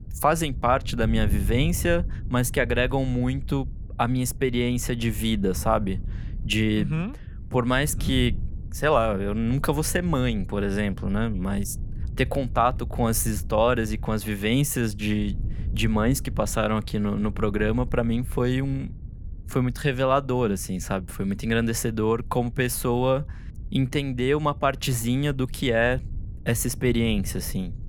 fazem parte da minha vivência, mas que agregam muito a minha experiência de vida, sabe de uhum. por mais uhum. que sei lá eu nunca vou ser mãe, por exemplo, né mas ter contato com as histórias e com as vivências de, de mães que passaram aqui no, no programa para mim foi um foi muito revelador assim sabe foi muito engrandecedor como pessoa, Entender uma partezinha do que é essa experiência, assim.